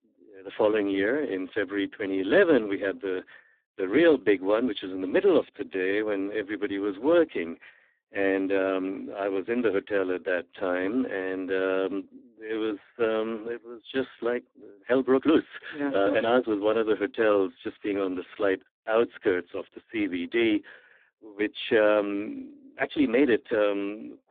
the following year, in February 2011, we had the the real big one, which was in the middle of the day when everybody was working. And um, I was in the hotel at that time, and um, it, was, um, it was just like hell broke loose. Yeah, uh, and ours was one of the hotels, just being on the slight outskirts of the CVD, which um, actually made it um,